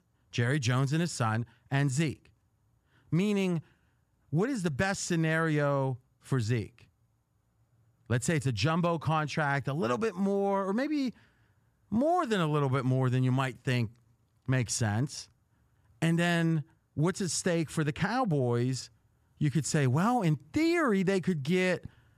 Jerry Jones and his son and Zeke? Meaning, what is the best scenario for Zeke? Let's say it's a jumbo contract, a little bit more, or maybe more than a little bit more than you might think makes sense. And then What's at stake for the Cowboys? You could say, well, in theory, they could get